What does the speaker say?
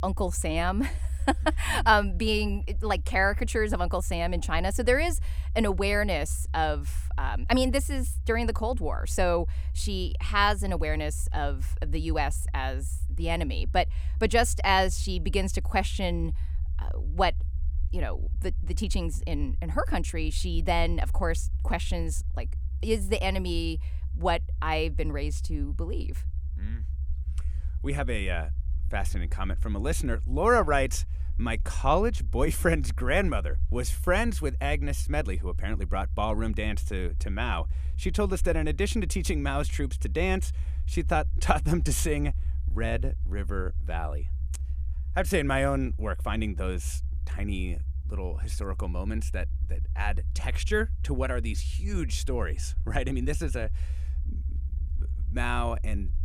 Uncle Sam mm-hmm. um, being like caricatures of Uncle Sam in China so there is an awareness of um, I mean this is during the Cold War so she has an awareness of, of the. US as the enemy but but just as she begins to question uh, what you know the the teachings in in her country she then of course questions like is the enemy what I've been raised to believe mm. we have a uh Fascinating comment from a listener. Laura writes, my college boyfriend's grandmother was friends with Agnes Smedley, who apparently brought ballroom dance to, to Mao. She told us that in addition to teaching Mao's troops to dance, she thought taught them to sing Red River Valley. I'd say in my own work, finding those tiny little historical moments that, that add texture to what are these huge stories, right? I mean, this is a Mao and